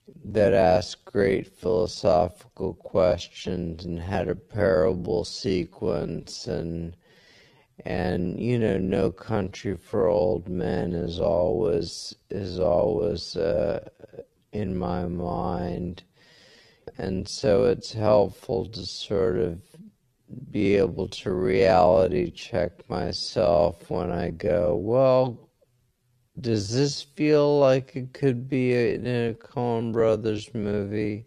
that asked great philosophical questions and had a parable sequence and and you know no country for old men is always is always uh in my mind and so it's helpful to sort of be able to reality check myself when i go well does this feel like it could be in a coen brothers movie